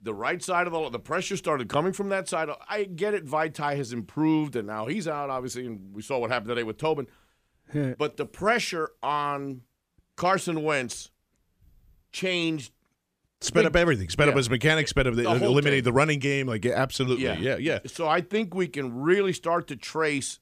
the right side of the the pressure started coming from that side. I get it, Vitae has improved, and now he's out, obviously, and we saw what happened today with Tobin. But the pressure on Carson Wentz changed. Sped think, up everything. Sped yeah. up his mechanics. sped up the, the el- eliminate the running game. Like absolutely, yeah. yeah, yeah. So I think we can really start to trace